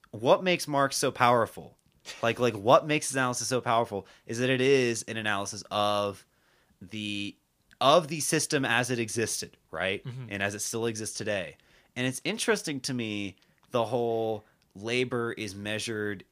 what makes Marks so powerful. Like like, what makes analysis so powerful is that it is an analysis of the of the system as it existed, right, mm-hmm. and as it still exists today. And it's interesting to me the whole labor is measured